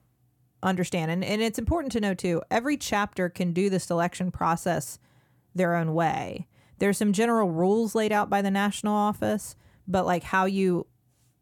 understand and, and it's important to know too every chapter can do the selection process their own way there's some general rules laid out by the national office but like how you